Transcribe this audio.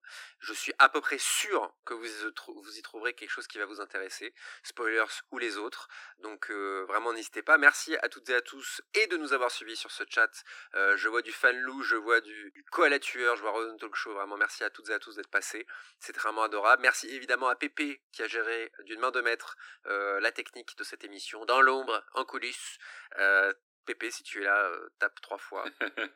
je suis à peu près sûr que vous, vous y trouverez quelque chose qui va vous intéresser, spoilers ou les autres. Donc euh, vraiment n'hésitez pas. Merci à toutes et à tous et de nous avoir suivis sur ce chat. Euh, je vois du fan loup je vois du koala tueur, je vois un talk show. Vraiment merci à toutes et à tous d'être passés. C'est vraiment adorable. Merci évidemment à PP qui a géré d'une main de maître euh, la technique de cette émission dans l'ombre, en coulisses euh, Pépé, si tu es là, euh, tape trois fois.